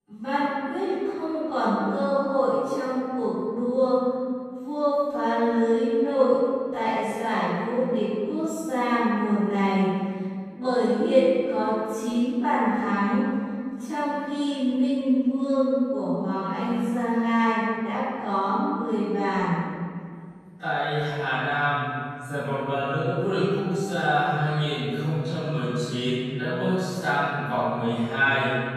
Văn Quyết không còn cơ hội trong cuộc đua vua phá lưới nội tại giải vô địch quốc gia mùa này bởi hiện có 9 bàn thắng, trong khi Minh Vương của Hoàng Anh Gia Lai đã có 10 bàn. Tại Hà Nam, giải bóng đoàn nữ vô địch quốc gia 2019 đã bước sang vòng 12,